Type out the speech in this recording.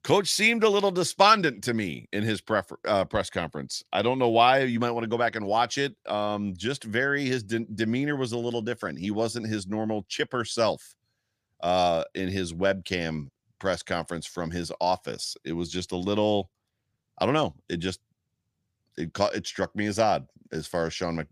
Coach seemed a little despondent to me in his prefer, uh, press conference. I don't know why. You might want to go back and watch it. Um, Just very, his de- demeanor was a little different. He wasn't his normal chipper self uh, in his webcam press conference from his office. It was just a little. I don't know. It just it caught, it struck me as odd. As far as Sean, Mc,